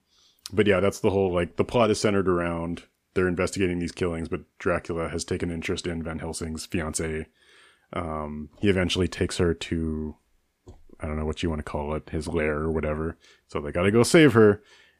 but yeah, that's the whole like the plot is centered around they're investigating these killings, but Dracula has taken interest in Van Helsing's fiance. Um, he eventually takes her to, I don't know what you want to call it, his lair or whatever. So they got to go save her.